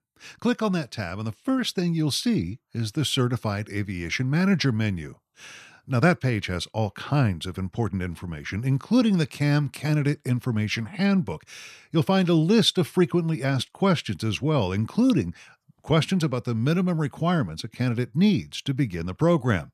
Click on that tab, and the first thing you'll see is the Certified Aviation Manager menu. Now, that page has all kinds of important information, including the CAM Candidate Information Handbook. You'll find a list of frequently asked questions as well, including Questions about the minimum requirements a candidate needs to begin the program.